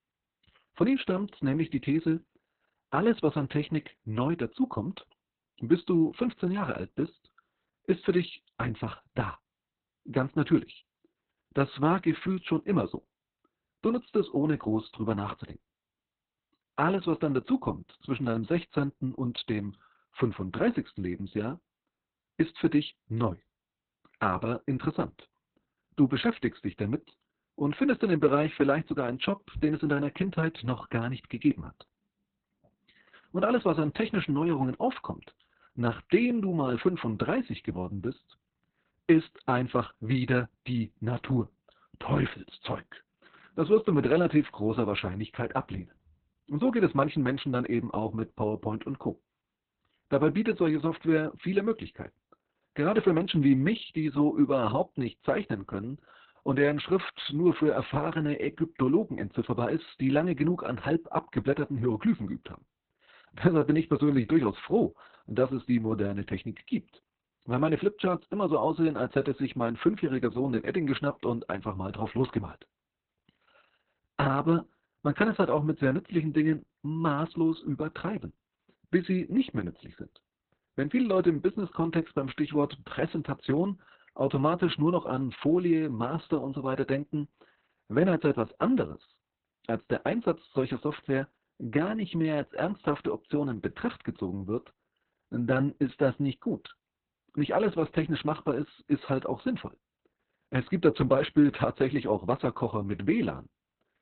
Von ihm stammt nämlich die These, alles, was an Technik neu dazukommt, bis du 15 Jahre alt bist, ist für dich einfach da. Ganz natürlich. Das war gefühlt schon immer so. Du nutzt es, ohne groß drüber nachzudenken. Alles, was dann dazukommt zwischen deinem 16. und dem 35. Lebensjahr, ist für dich neu. Aber interessant. Du beschäftigst dich damit und findest in dem Bereich vielleicht sogar einen Job, den es in deiner Kindheit noch gar nicht gegeben hat. Und alles, was an technischen Neuerungen aufkommt, nachdem du mal 35 geworden bist, ist einfach wieder die Natur. Teufelszeug. Das wirst du mit relativ großer Wahrscheinlichkeit ablehnen. Und so geht es manchen Menschen dann eben auch mit PowerPoint und Co. Dabei bietet solche Software viele Möglichkeiten. Gerade für Menschen wie mich, die so überhaupt nicht zeichnen können und deren Schrift nur für erfahrene Ägyptologen entzifferbar ist, die lange genug an halb abgeblätterten Hieroglyphen geübt haben. Deshalb bin ich persönlich durchaus froh, dass es die moderne Technik gibt. Weil meine Flipcharts immer so aussehen, als hätte sich mein fünfjähriger Sohn den Edding geschnappt und einfach mal drauf losgemalt. Aber. Man kann es halt auch mit sehr nützlichen Dingen maßlos übertreiben, bis sie nicht mehr nützlich sind. Wenn viele Leute im Business-Kontext beim Stichwort Präsentation automatisch nur noch an Folie, Master und so weiter denken, wenn als halt etwas anderes, als der Einsatz solcher Software gar nicht mehr als ernsthafte Option in Betracht gezogen wird, dann ist das nicht gut. Nicht alles, was technisch machbar ist, ist halt auch sinnvoll. Es gibt da ja zum Beispiel tatsächlich auch Wasserkocher mit WLAN